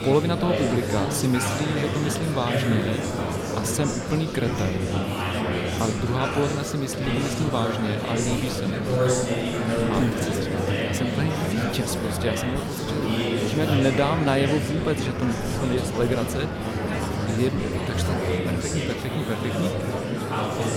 Polovina toho publika si myslí, že to myslím vážně a jsem úplný kretén. A druhá polovina si myslí, že to myslím vážně a líbí se mu to. A hmm. teď jsem si říkal, tak to já jsem úplně vítěz prostě, já jsem měl pocit, že, že tím, jak nedám najevo vůbec, že to, že to je legrace, takže to jsem perfektní, perfektní, perfektní.